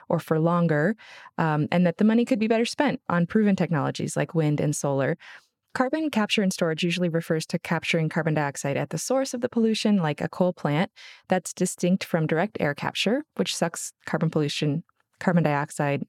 or for longer, um, and that the money could be better spent on proven technologies like wind and solar. Carbon capture and storage usually refers to capturing carbon dioxide at the source of the pollution like a coal plant that's distinct from direct air capture which sucks carbon pollution carbon dioxide